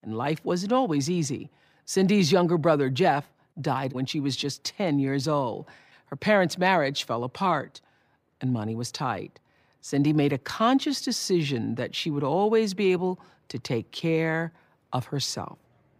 and life wasn't always easy. Cindy's younger brother, Jeff, died when she was just 10 years old. Her parents' marriage fell apart, and money was tight. Cindy made a conscious decision that she would always be able to take care of herself.